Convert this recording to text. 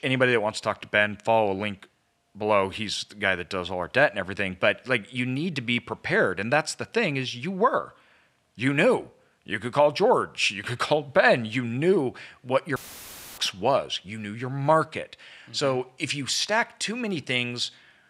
anybody that wants to talk to Ben, follow a link below. He's the guy that does all our debt and everything. But like, you need to be prepared, and that's the thing: is you were, you knew you could call George, you could call Ben. You knew what your box was. You knew your market. Mm-hmm. So if you stack too many things